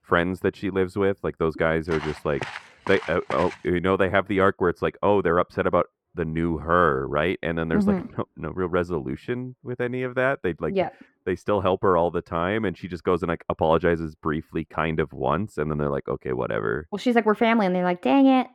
friends that she lives with, like those guys are just like they, uh, oh, you know, they have the arc where it's like, oh, they're upset about. The new her, right? And then there's mm-hmm. like no, no real resolution with any of that. They'd like, yeah, they still help her all the time. And she just goes and like apologizes briefly, kind of once. And then they're like, okay, whatever. Well, she's like, we're family. And they're like, dang it.